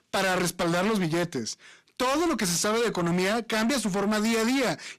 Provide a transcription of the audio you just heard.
para respaldar los billetes. Todo lo que se sabe de economía cambia su forma día a día